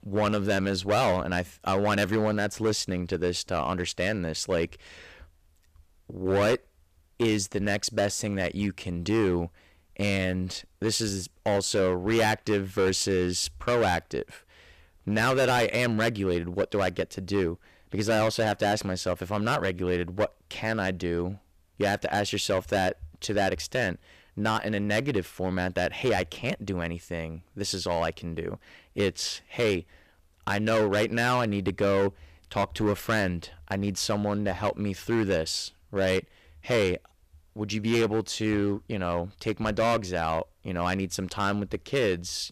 one of them as well and I th- I want everyone that's listening to this to understand this like what is the next best thing that you can do? And this is also reactive versus proactive. Now that I am regulated, what do I get to do? Because I also have to ask myself if I'm not regulated, what can I do? You have to ask yourself that to that extent, not in a negative format that, hey, I can't do anything. This is all I can do. It's, hey, I know right now I need to go talk to a friend. I need someone to help me through this, right? Hey, would you be able to, you know, take my dogs out? You know, I need some time with the kids.